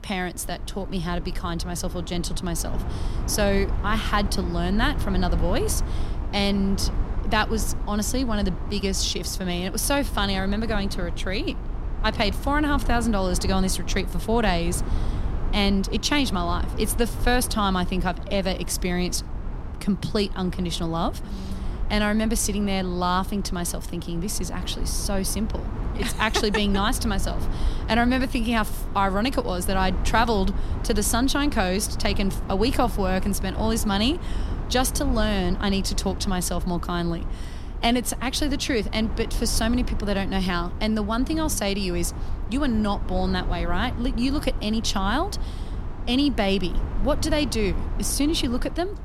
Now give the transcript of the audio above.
parents that taught me how to be kind to myself or gentle to myself. So I had to learn that from another voice. And that was honestly one of the biggest shifts for me. And it was so funny. I remember going to a retreat. I paid four and a half thousand dollars to go on this retreat for four days, and it changed my life. It's the first time I think I've ever experienced Complete unconditional love. Mm. And I remember sitting there laughing to myself, thinking, This is actually so simple. It's actually being nice to myself. And I remember thinking how f- ironic it was that I'd traveled to the Sunshine Coast, taken a week off work, and spent all this money just to learn I need to talk to myself more kindly. And it's actually the truth. And but for so many people, they don't know how. And the one thing mm. I'll say to you is, You are not born that way, right? You look at any child. Any baby, what do they do? As soon as you look at them,